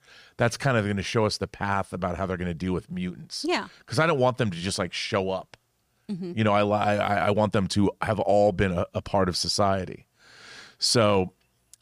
that's kind of going to show us the path about how they're going to deal with mutants yeah because I don't want them to just like show up mm-hmm. you know I I I want them to have all been a, a part of society so